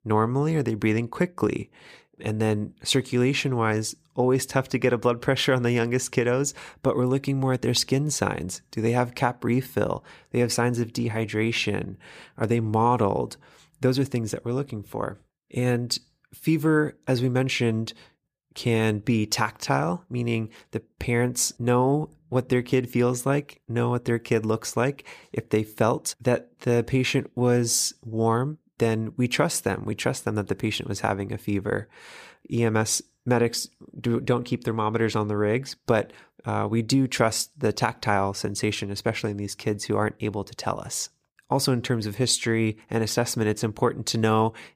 normally or are they breathing quickly and then circulation wise always tough to get a blood pressure on the youngest kiddos but we're looking more at their skin signs do they have cap refill they have signs of dehydration are they mottled those are things that we're looking for. And fever, as we mentioned, can be tactile, meaning the parents know what their kid feels like, know what their kid looks like. If they felt that the patient was warm, then we trust them. We trust them that the patient was having a fever. EMS medics do, don't keep thermometers on the rigs, but uh, we do trust the tactile sensation, especially in these kids who aren't able to tell us also in terms of history and assessment, it's important to know